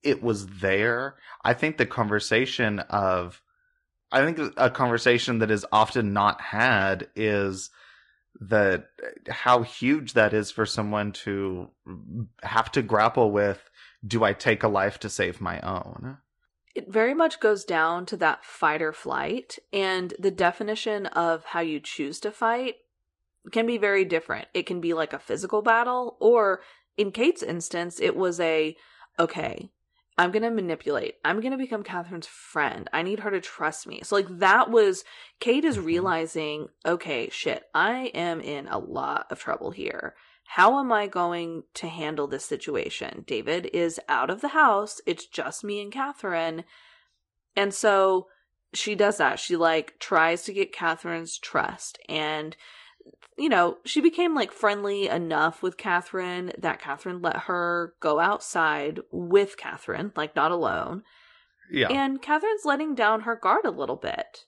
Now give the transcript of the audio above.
it was there. I think the conversation of, I think a conversation that is often not had is that how huge that is for someone to have to grapple with do I take a life to save my own? It very much goes down to that fight or flight. And the definition of how you choose to fight can be very different. It can be like a physical battle, or in Kate's instance, it was a okay. I'm going to manipulate. I'm going to become Catherine's friend. I need her to trust me. So, like, that was Kate is realizing, okay, shit, I am in a lot of trouble here. How am I going to handle this situation? David is out of the house. It's just me and Catherine. And so she does that. She, like, tries to get Catherine's trust. And you know, she became like friendly enough with Catherine that Catherine let her go outside with Catherine, like not alone. Yeah. And Catherine's letting down her guard a little bit.